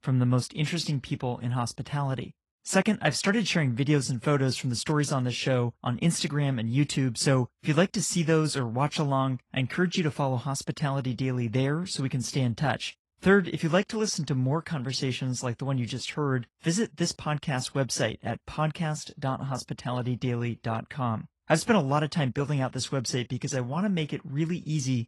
from the most interesting people in hospitality. Second, I've started sharing videos and photos from the stories on this show on Instagram and YouTube. So if you'd like to see those or watch along, I encourage you to follow Hospitality Daily there so we can stay in touch. Third, if you'd like to listen to more conversations like the one you just heard, visit this podcast website at podcast.hospitalitydaily.com. I've spent a lot of time building out this website because I want to make it really easy